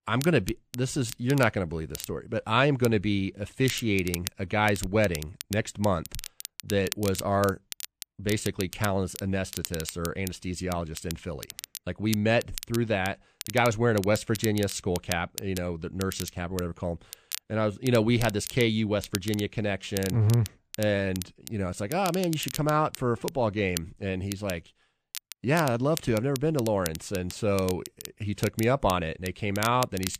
I'm gonna be this is you're not gonna believe this story, but I am gonna be officiating a guy's wedding next month that was our basically Callan's anesthetist or anesthesiologist in Philly. Like we met through that. The guy was wearing a West Virginia school cap, you know, the nurse's cap or whatever you call him. And I was you know, we had this K U West Virginia connection. Mm-hmm. And you know it's like, oh man, you should come out for a football game. And he's like, yeah, I'd love to. I've never been to Lawrence, and so he took me up on it, and they came out. Then he's